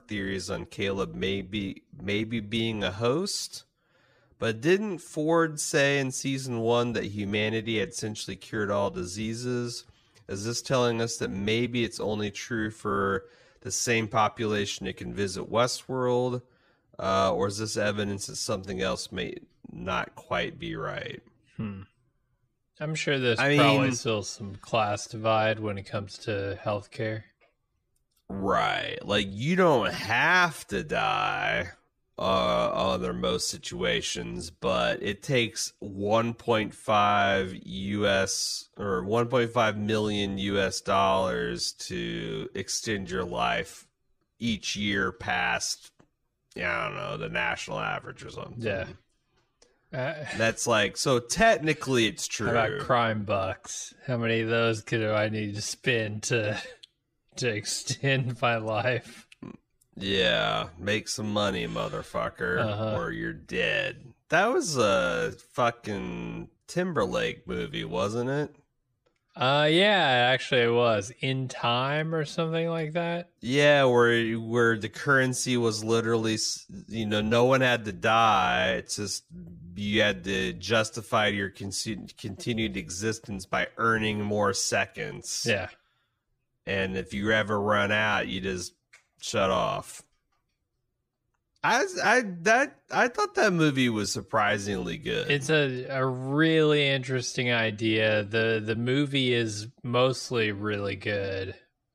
theories on Caleb maybe maybe being a host. But didn't Ford say in season one that humanity had essentially cured all diseases? Is this telling us that maybe it's only true for the same population that can visit Westworld, uh, or is this evidence that something else may not quite be right? Hmm. I'm sure there's I probably mean, still some class divide when it comes to healthcare. Right, like you don't have to die uh most situations, but it takes 1.5 U.S. or 1.5 million U.S. dollars to extend your life each year past I don't know the national average or something. Yeah, uh, that's like so. Technically, it's true how about crime bucks. How many of those do I need to spend to to extend my life? Mm. Yeah, make some money, motherfucker, uh-huh. or you're dead. That was a fucking Timberlake movie, wasn't it? Uh yeah, actually it was. In Time or something like that. Yeah, where where the currency was literally, you know, no one had to die. It's just you had to justify your con- continued existence by earning more seconds. Yeah. And if you ever run out, you just shut off. I I that I thought that movie was surprisingly good. It's a, a really interesting idea. The the movie is mostly really good.